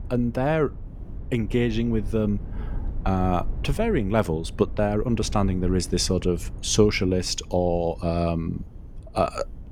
and they're engaging with them uh, to varying levels, but they're understanding there is this sort of socialist or. Um, uh,